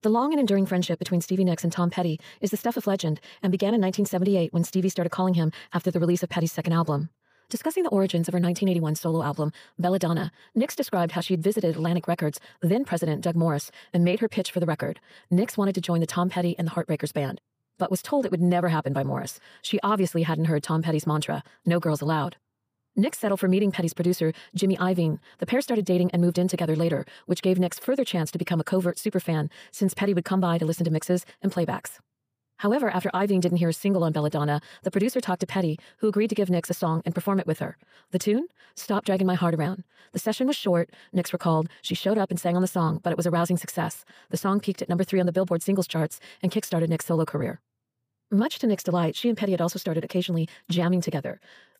The long and enduring friendship between Stevie Nicks and Tom Petty is the stuff of legend and began in 1978 when Stevie started calling him after the release of Petty's second album. Discussing the origins of her 1981 solo album, Belladonna, Nicks described how she had visited Atlantic Records, then president Doug Morris, and made her pitch for the record. Nicks wanted to join the Tom Petty and the Heartbreakers band. But was told it would never happen by Morris. She obviously hadn't heard Tom Petty's mantra, no girls allowed. Nick settled for meeting Petty's producer, Jimmy Ivine. The pair started dating and moved in together later, which gave Nick's further chance to become a covert superfan since Petty would come by to listen to mixes and playbacks. However, after Ivine didn't hear a single on Belladonna, the producer talked to Petty, who agreed to give Nick's a song and perform it with her. The tune, "Stop Dragging My Heart Around." The session was short. Nick's recalled she showed up and sang on the song, but it was a rousing success. The song peaked at number three on the Billboard singles charts and kickstarted Nick's solo career. Much to Nick's delight, she and Petty had also started occasionally jamming together.